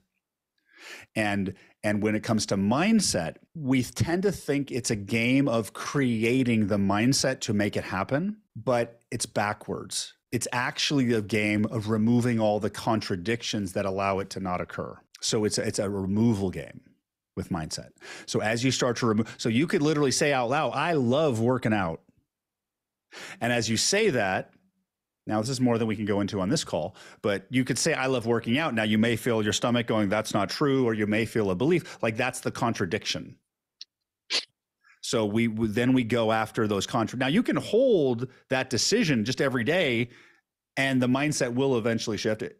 And and when it comes to mindset, we tend to think it's a game of creating the mindset to make it happen, but it's backwards it's actually a game of removing all the contradictions that allow it to not occur so it's a, it's a removal game with mindset so as you start to remove so you could literally say out loud i love working out and as you say that now this is more than we can go into on this call but you could say i love working out now you may feel your stomach going that's not true or you may feel a belief like that's the contradiction so we, we then we go after those contracts now you can hold that decision just every day and the mindset will eventually shift